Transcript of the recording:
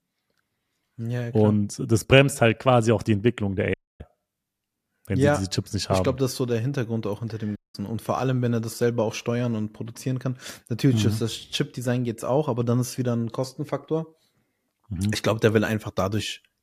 ja, ja, und das bremst halt quasi auch die Entwicklung der AI wenn ja, sie diese Chips nicht haben ich glaube das ist so der Hintergrund auch hinter dem ganzen und vor allem wenn er das selber auch steuern und produzieren kann natürlich mhm. ist das Chip Design geht's auch aber dann ist wieder ein Kostenfaktor mhm. ich glaube der will einfach dadurch